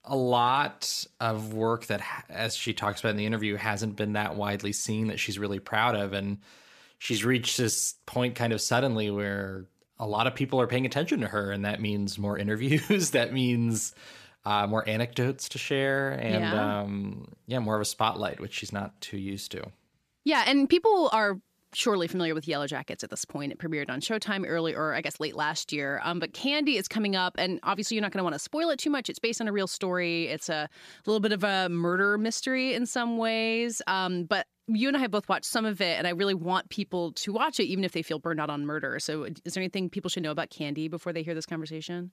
a lot of work that, as she talks about in the interview, hasn't been that widely seen that she's really proud of. And she's reached this point kind of suddenly where a lot of people are paying attention to her. And that means more interviews. that means. Uh, more anecdotes to share and, yeah. Um, yeah, more of a spotlight, which she's not too used to. Yeah, and people are surely familiar with Yellow Jackets at this point. It premiered on Showtime early, or I guess late last year. Um, but Candy is coming up, and obviously, you're not going to want to spoil it too much. It's based on a real story, it's a little bit of a murder mystery in some ways. Um, but you and I have both watched some of it, and I really want people to watch it, even if they feel burned out on murder. So, is there anything people should know about Candy before they hear this conversation?